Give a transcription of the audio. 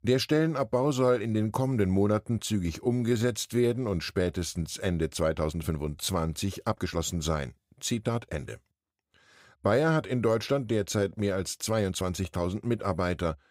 Der Stellenabbau soll in den kommenden Monaten zügig umgesetzt werden und spätestens Ende 2025 abgeschlossen sein. Zitat Ende. Bayer hat in Deutschland derzeit mehr als 22.000 Mitarbeiter.